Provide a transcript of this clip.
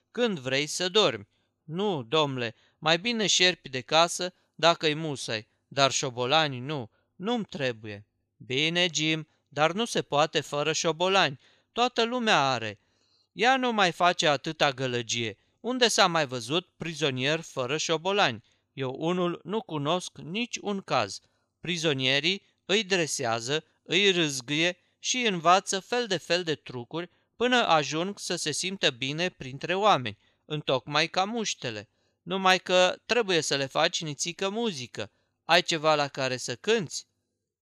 când vrei să dormi. Nu, domnule, mai bine șerpi de casă dacă-i musai. Dar șobolani nu, nu-mi trebuie. Bine, Jim, dar nu se poate fără șobolani. Toată lumea are, ea nu mai face atâta gălăgie. Unde s-a mai văzut prizonier fără șobolani? Eu unul nu cunosc nici un caz. Prizonierii îi dresează, îi râzgâie și învață fel de fel de trucuri până ajung să se simtă bine printre oameni, întocmai ca muștele. Numai că trebuie să le faci nițică muzică. Ai ceva la care să cânți?